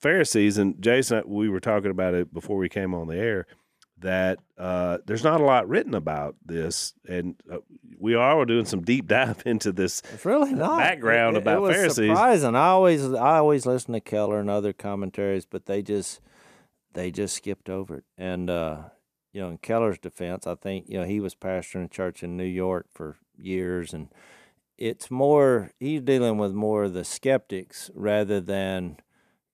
pharisees and jason we were talking about it before we came on the air that uh there's not a lot written about this and uh, we all are doing some deep dive into this it's really background not. It, about it was pharisees and i always i always listen to keller and other commentaries but they just they just skipped over it and uh you know in keller's defense i think you know he was pastoring a church in new york for years and it's more he's dealing with more of the skeptics rather than